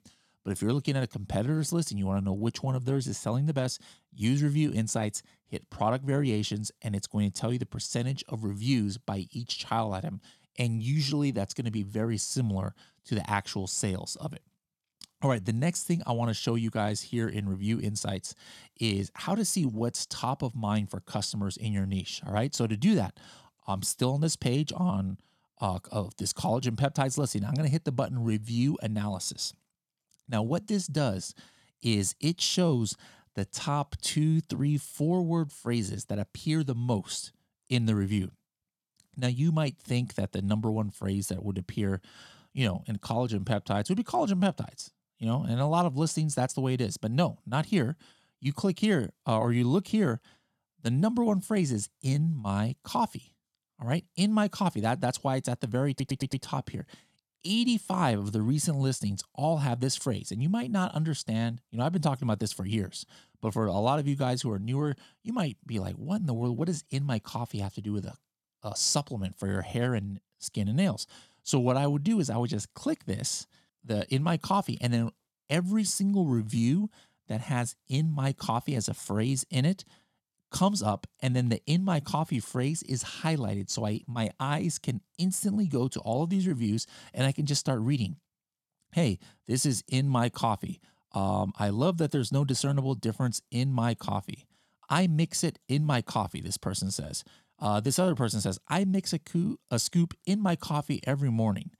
but if you're looking at a competitor's list and you want to know which one of theirs is selling the best use review insights hit product variations and it's going to tell you the percentage of reviews by each child item and usually that's going to be very similar to the actual sales of it all right the next thing i want to show you guys here in review insights is how to see what's top of mind for customers in your niche all right so to do that i'm still on this page on uh, of this collagen peptides listing i'm going to hit the button review analysis now, what this does is it shows the top two, three, four word phrases that appear the most in the review. Now, you might think that the number one phrase that would appear, you know, in collagen peptides would be collagen peptides, you know, and a lot of listings. That's the way it is, but no, not here. You click here uh, or you look here. The number one phrase is in my coffee. All right, in my coffee. That that's why it's at the very top here. 85 of the recent listings all have this phrase, and you might not understand. You know, I've been talking about this for years, but for a lot of you guys who are newer, you might be like, What in the world? What does In My Coffee have to do with a, a supplement for your hair and skin and nails? So, what I would do is I would just click this, the In My Coffee, and then every single review that has In My Coffee as a phrase in it. Comes up and then the "in my coffee" phrase is highlighted, so I my eyes can instantly go to all of these reviews and I can just start reading. Hey, this is in my coffee. Um, I love that there's no discernible difference in my coffee. I mix it in my coffee. This person says. Uh, this other person says I mix a coo, a scoop in my coffee every morning.